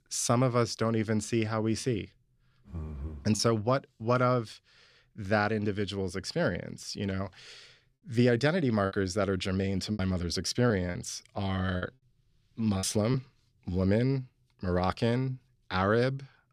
some of us don't even see how we see mm-hmm. and so what what of that individual's experience you know the identity markers that are germane to my mother's experience are muslim woman moroccan Arab,